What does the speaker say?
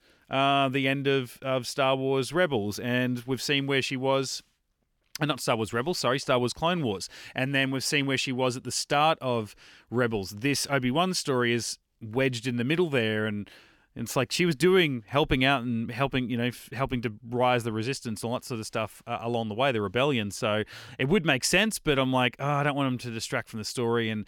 uh the end of of star wars rebels and we've seen where she was and not star wars rebels sorry star wars clone wars and then we've seen where she was at the start of rebels this obi-wan story is wedged in the middle there and it's like she was doing helping out and helping, you know, f- helping to rise the resistance and all that sort of stuff uh, along the way. The rebellion, so it would make sense. But I'm like, oh, I don't want him to distract from the story. And